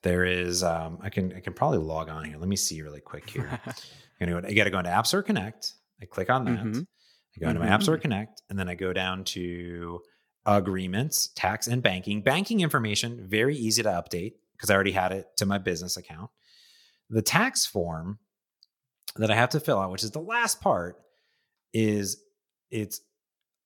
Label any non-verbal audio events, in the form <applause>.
There is. um, I can I can probably log on here. Let me see really quick here. <laughs> anyway, I got to go into Apps or Connect. I click on that. Mm-hmm. Go to my mm-hmm. App Store Connect, and then I go down to Agreements, Tax and Banking, Banking Information. Very easy to update because I already had it to my business account. The tax form that I have to fill out, which is the last part, is it's